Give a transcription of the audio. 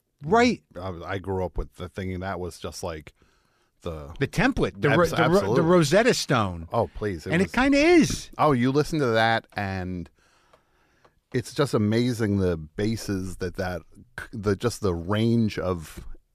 Right. You know, I, I grew up with the thinking that was just like the. The template. The, ro- the, the Rosetta Stone. Oh, please. It and was, it kind of is. Oh, you listen to that and. It's just amazing the bases that that the just the range of